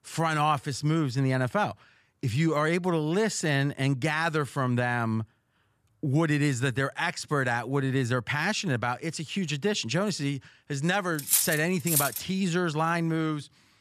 Front office moves in the NFL. If you are able to listen and gather from them what it is that they're expert at, what it is they're passionate about, it's a huge addition. jonesy has never said anything about teasers, line moves,